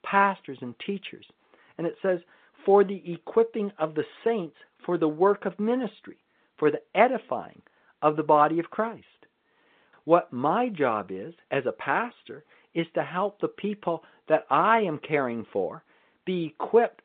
pastors and teachers and it says for the equipping of the saints for the work of ministry for the edifying of the body of christ what my job is as a pastor is to help the people that i am caring for be equipped